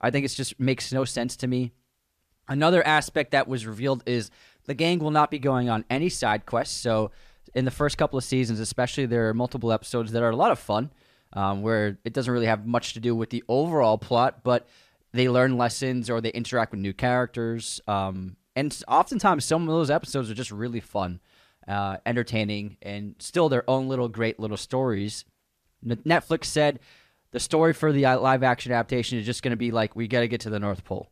I think it just makes no sense to me. Another aspect that was revealed is. The gang will not be going on any side quests. So, in the first couple of seasons, especially, there are multiple episodes that are a lot of fun um, where it doesn't really have much to do with the overall plot, but they learn lessons or they interact with new characters. Um, and oftentimes, some of those episodes are just really fun, uh, entertaining, and still their own little great little stories. N- Netflix said the story for the live action adaptation is just going to be like, we got to get to the North Pole.